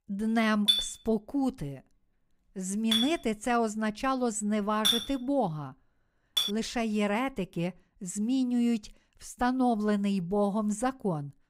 днем спокути. Змінити це означало зневажити Бога. Лише єретики змінюють. Встановлений Богом закон,